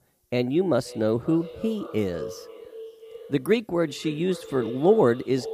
and you must know who he is. The Greek word she used for lord is